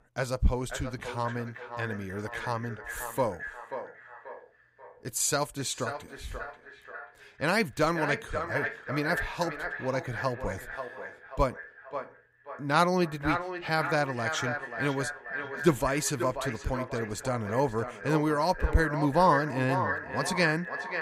as opposed to the common enemy or the common foe. It's self destructive. And I've done what I could. I I mean, I've helped what I could help with. But not only did we have that election, and it was divisive up to the point that it was done and over, and then we were all prepared to move on. And once again,